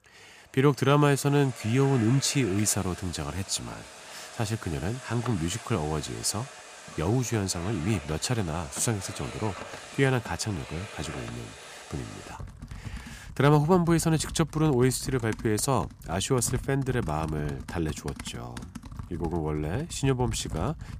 비록 드라마에서는 귀여운 음치 의사로 등장을 했지만 사실 그녀는 한국 뮤지컬 어워즈에서 여우 주연상을 이미 몇 차례나 수상했을 정도로 뛰어난 가창력을 가지고 있는 분입니다. 드라마 후반부에서는 직접 부른 OST를 발표해서 아쉬웠을 팬들의 마음을 달래 주었죠. 이 곡은 원래 신효범 씨가